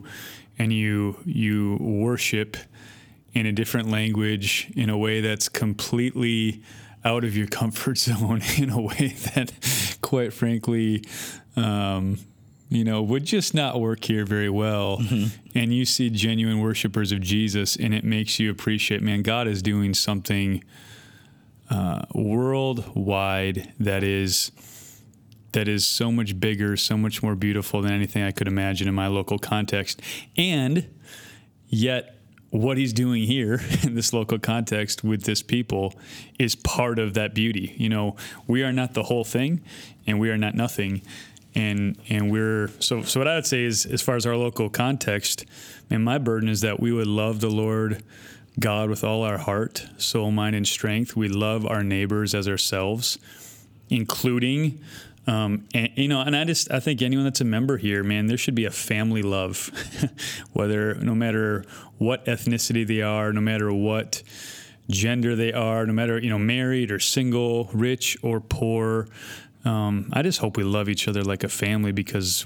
and you, you worship in a different language in a way that's completely out of your comfort zone in a way that quite frankly, um you know would just not work here very well mm-hmm. and you see genuine worshipers of jesus and it makes you appreciate man god is doing something uh, worldwide that is that is so much bigger so much more beautiful than anything i could imagine in my local context and yet what he's doing here in this local context with this people is part of that beauty you know we are not the whole thing and we are not nothing and, and we're so so. What I would say is, as far as our local context, man, my burden is that we would love the Lord God with all our heart, soul, mind, and strength. We love our neighbors as ourselves, including, um, and, you know. And I just I think anyone that's a member here, man, there should be a family love, whether no matter what ethnicity they are, no matter what gender they are, no matter you know married or single, rich or poor. Um, I just hope we love each other like a family because